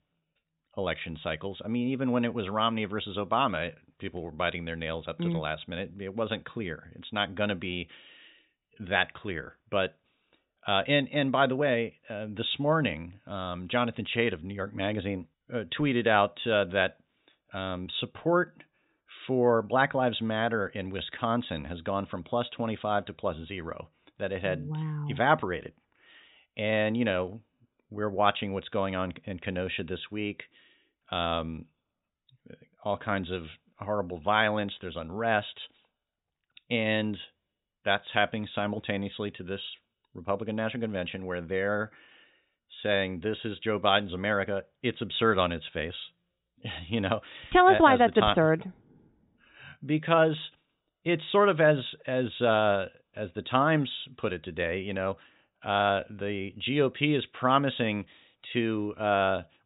election cycles. I mean, even when it was Romney versus Obama, it, people were biting their nails up to mm-hmm. the last minute. It wasn't clear. It's not going to be that clear. But uh, and and by the way, uh, this morning, um, Jonathan Chade of New York Magazine uh, tweeted out uh, that um, support for Black Lives Matter in Wisconsin has gone from plus twenty-five to plus zero—that it had oh, wow. evaporated. And you know, we're watching what's going on in Kenosha this week. Um, all kinds of horrible violence. There's unrest, and that's happening simultaneously to this Republican National Convention, where they're saying this is Joe Biden's America. It's absurd on its face, you know. Tell us as, why as that's absurd. Because it's sort of as as uh, as the Times put it today, you know. Uh, the GOP is promising to